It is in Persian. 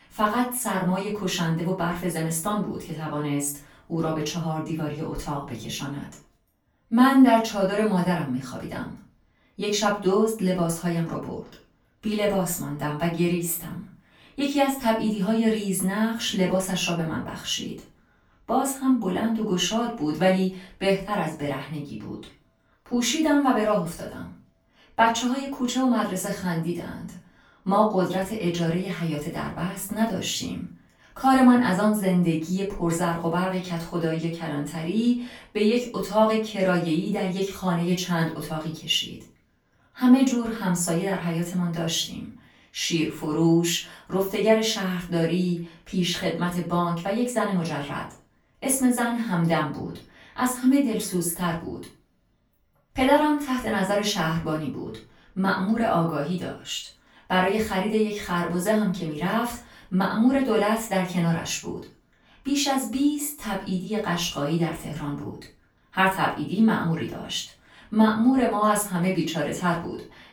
فقط سرمای کشنده و برف زمستان بود که توانست او را به چهار دیواری اتاق بکشاند. من در چادر مادرم می خوابیدم. یک شب دوز لباسهایم را برد. بی لباس ماندم و گریستم. یکی از تبعیدی های ریز نقش لباسش را به من بخشید. باز هم بلند و گشاد بود ولی بهتر از برهنگی بود. پوشیدم و به راه افتادم. بچه های کوچه و مدرسه خندیدند. ما قدرت اجاره ی حیات دربست نداشتیم. کارمان از آن زندگی پرزرق و برق کت خدایی کلانتری به یک اتاق کرایه‌ای در یک خانه چند اتاقی کشید. همه جور همسایه در حیاتمان داشتیم. شیر فروش، رفتگر شهرداری، پیش خدمت بانک و یک زن مجرد. اسم زن همدم بود. از همه دلسوزتر بود. پدرم تحت نظر شهربانی بود. معمور آگاهی داشت. برای خرید یک خربوزه هم که می رفت، معمور دولت در کنارش بود. بیش از بیست تبعیدی قشقایی در تهران بود. هر تبعیدی معموری داشت، مأمور ما از همه بیچاره تر بود